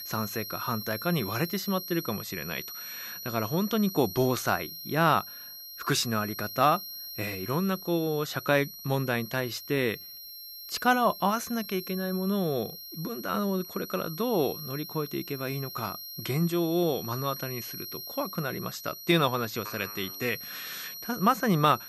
賛成か反対かに割れてしまっているかもしれないとだから本当にこう防災や福祉の在り方いろ、えー、んなこう社会問題に対して力を合わせなきゃいけないものを分断をこれからどう乗り越えていけばいいのか現状を目の当たりにすると怖くなりましたっていうようなお話をされていてまさに、まあ